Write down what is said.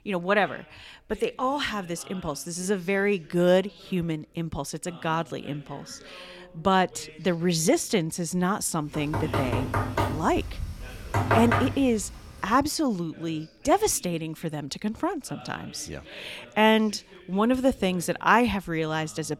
you know, whatever. But they all have this impulse. This is a very good human impulse, it's a godly impulse. But the resistance is not something that they like and it is absolutely devastating for them to confront sometimes yeah and one of the things that i have realized as a